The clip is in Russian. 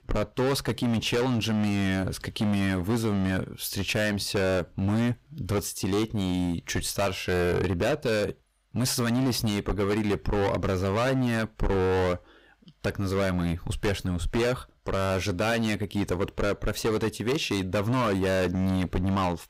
про то, с какими челленджами, с какими вызовами встречаемся мы, 20-летние и чуть старшие ребята, мы созвонили с ней и поговорили про образование, про так называемый успешный успех про ожидания какие-то, вот про, про все вот эти вещи. давно я не поднимал в